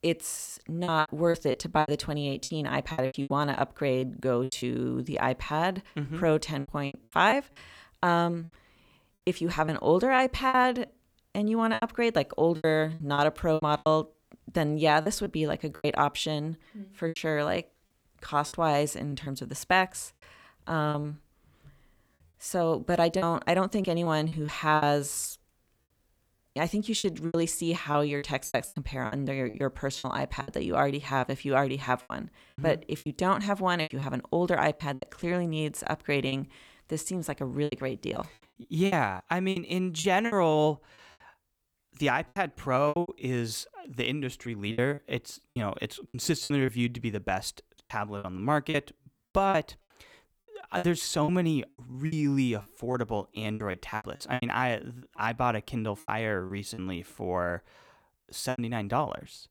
it's not worth it to buy the twenty eighteen iPad. If you want to upgrade, go to the iPad mm-hmm. Pro ten point five. Um, if you have an older iPad and you want to upgrade, like older not a Pro model, then yeah, this would be like a great option mm-hmm. for sure. Like. Cost wise, in terms of the specs, um, so but I don't I don't think anyone who has, I think you should really see how your tech specs compare under your personal iPad that you already have if you already have one. Mm-hmm. But if you don't have one, if you have an older iPad that clearly needs upgrading, this seems like a really great deal. Yeah, I mean, in general the iPad Pro is the industry leader. It's, you know, it's consistently reviewed to be the best tablet on the market, but there's so many really affordable Android tablets. I mean, I I bought a Kindle Fire recently for